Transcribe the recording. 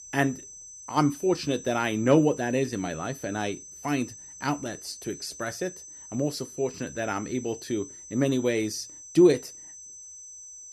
And I'm fortunate that I know what that is in my life and I find outlets to express it. I'm also fortunate that I'm able to, in many ways, do it